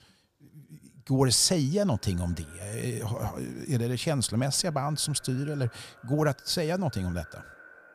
Går det att säga någonting om det? Är det känslomässiga band som styr eller går det att säga någonting om detta?